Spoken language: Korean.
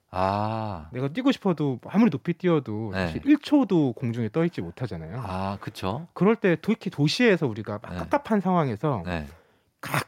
아. 내가 뛰고 싶어도 아무리 높이 뛰어도 네. 1초도 공중에 떠있지 못하잖아요. 아, 그렇죠? 그럴 때 도시에서 우리가 깝깝한 네. 상황에서 네.